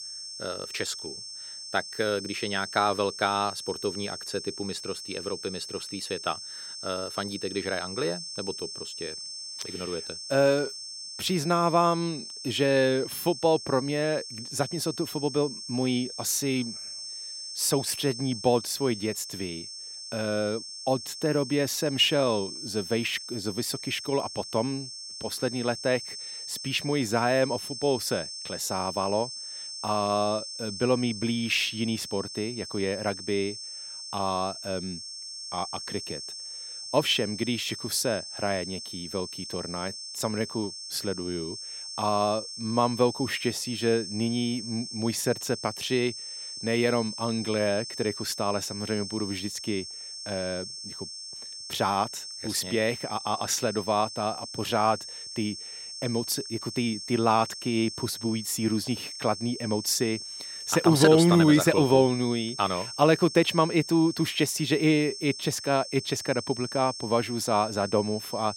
uh, v Česku, tak když je nějaká velká sportovní akce typu mistrovství Evropy, mistrovství světa, uh, fandíte, když hraje Anglie, nebo to prostě ignorujete? Uh, Přiznávám, že fotbal pro mě, zatímco fotbal byl můj asi soustřední bod své dětství, od té době jsem šel ze vysoké škol a potom, v posledních letech, spíš můj zájem o fotbal se klesávalo a bylo mi blíž jiný sporty, jako je rugby a kriket. A, a, a Ovšem, když šiku jako, se hraje nějaký velký turnaj, sam řeku jako, sleduju. A mám velkou štěstí, že nyní můj srdce patří nejenom Anglie, které jako, stále samozřejmě budu vždycky eh, jako, přát Jasně? úspěch a, a, a sledovat a, a pořád ty emoce jako ty ty látky posbující různých kladných emocí se tam uvolnují, se, se uvolňují. Ale jako teď mám i tu tu štěstí, že i Česká i Česká i republika považuji za za domov a